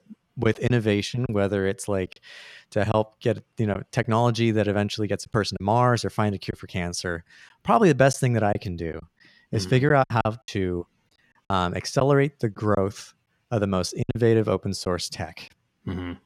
with innovation whether it's like to help get you know technology that eventually gets a person to mars or find a cure for cancer probably the best thing that i can do is mm-hmm. figure out how to um, accelerate the growth of the most innovative open source tech mm-hmm.